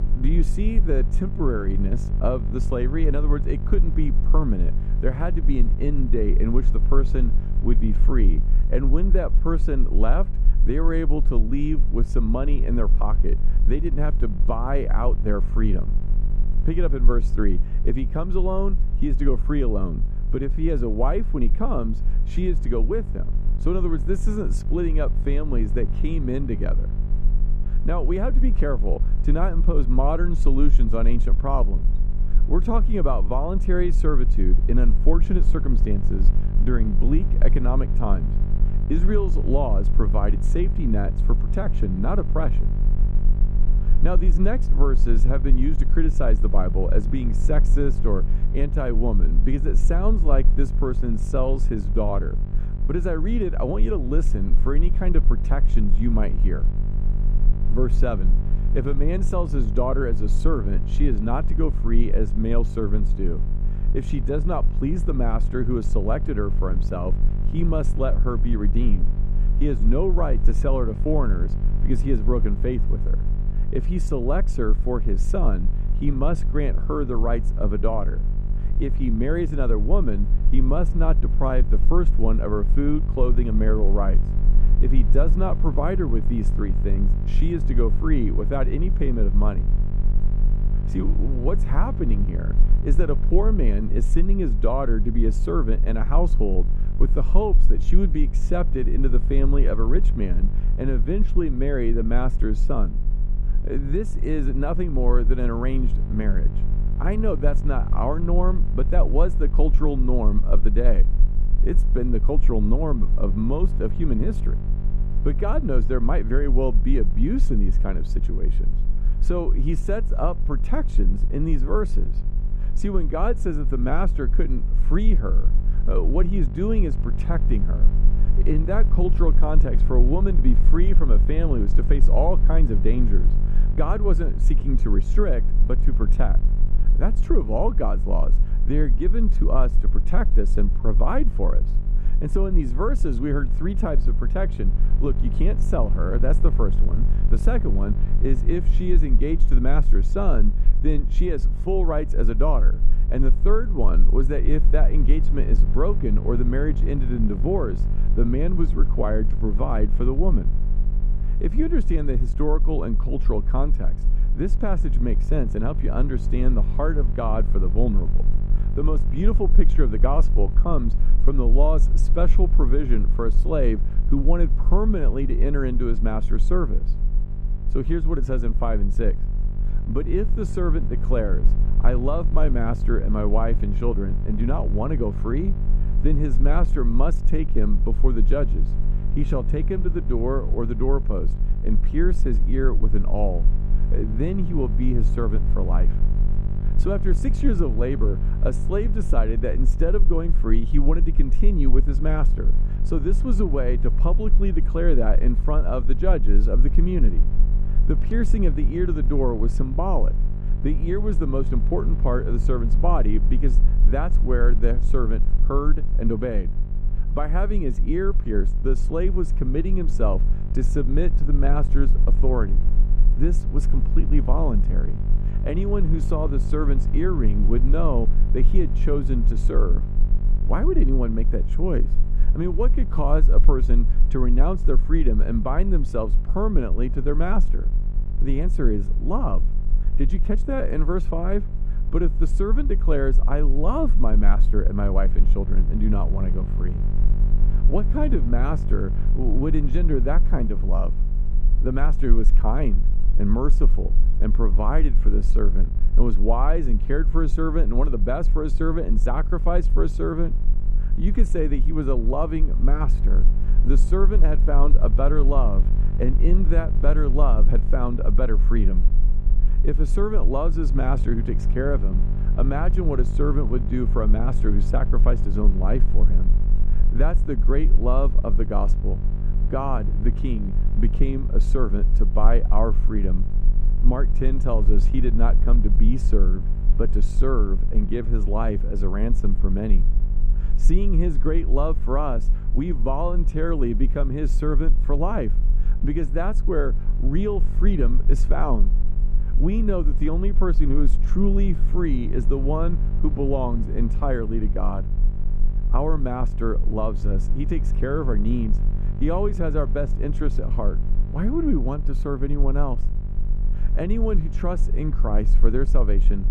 do you see the temporariness of the slavery? In other words, it couldn't be permanent. There had to be an end date in which the person would be free. And when that person left, they were able to leave with some money in their pocket. They didn't have to buy out their freedom. Pick it up in verse three. If he comes alone, he is to go free alone. But if he has a wife when he comes, she is to go with him. So, in other words, this isn't splitting up families that came in together. Now, we have to be careful to not impose modern solutions on ancient problems. We're talking about voluntary servitude in unfortunate circumstances during bleak economic times. Israel's laws provided safety nets for protection, not oppression. Now, these next verses have been used to criticize the Bible as being sexist or anti woman because it sounds like this person sells his daughter. But as I read it, I want you to listen for any kind of protections you might hear. Verse 7 If a man sells his daughter as a servant, she is not to go free as male servants do. If she does not please the master who has selected her for himself, he must let her be redeemed. He has no right to sell her to foreigners because he has broken faith with her. If he selects her for his son, he must grant her the rights of a daughter. If he marries another woman, he must not deprive the first one of her food, clothing, and marital rights. If he does not provide her with these three things, she is to go free without any payment of money. See, what's happening here is that a poor man is sending his daughter to be a servant in a household with the hopes that she would be accepted into the family of a rich man and eventually marry the master's son. This is nothing more than an arranged marriage. I know that's not our norm, but that was the cultural norm of the day it's been the cultural norm of most of human history but god knows there might very well be abuse in these kind of situations so he sets up protections in these verses see when god says that the master couldn't free her what he's doing is protecting her in that cultural context for a woman to be free from a family was to face all kinds of dangers god wasn't seeking to restrict but to protect that's true of all God's laws. They're given to us to protect us and provide for us. And so in these verses, we heard three types of protection. Look, you can't sell her. That's the first one. The second one is if she is engaged to the master's son, then she has full rights as a daughter. And the third one was that if that engagement is broken or the marriage ended in divorce, the man was required to provide for the woman. If you understand the historical and cultural context, this passage makes sense and help you understand the heart of God for the vulnerable. The most beautiful picture of the gospel comes from the law's special provision for a slave who wanted permanently to enter into his master's service. So here's what it says in 5 and 6. But if the servant declares, "I love my master and my wife and children and do not want to go free," Then his master must take him before the judges. He shall take him to the door or the doorpost and pierce his ear with an awl. Then he will be his servant for life. So after six years of labor, a slave decided that instead of going free, he wanted to continue with his master. So this was a way to publicly declare that in front of the judges of the community. The piercing of the ear to the door was symbolic. The ear was the most important part of the servant's body because that's where the servant heard and obeyed. By having his ear pierced, the slave was committing himself to submit to the master's authority. This was completely voluntary. Anyone who saw the servant's earring would know that he had chosen to serve. Why would anyone make that choice? I mean, what could cause a person to renounce their freedom and bind themselves permanently to their master? The answer is love. Did you catch that in verse 5? But if the servant declares, I love my master and my wife and children and do not want to go free, what kind of master would engender that kind of love? The master who is kind. And merciful, and provided for this servant, and was wise and cared for his servant, and one of the best for his servant, and sacrificed for his servant. You could say that he was a loving master. The servant had found a better love, and in that better love had found a better freedom. If a servant loves his master who takes care of him, imagine what a servant would do for a master who sacrificed his own life for him. That's the great love of the gospel. God, the king, became a servant to buy our freedom. Mark 10 tells us he did not come to be served, but to serve and give his life as a ransom for many. Seeing his great love for us, we voluntarily become his servant for life, because that's where real freedom is found. We know that the only person who is truly free is the one who belongs entirely to God. Our Master loves us. He takes care of our needs. He always has our best interests at heart. Why would we want to serve anyone else? Anyone who trusts in Christ for their salvation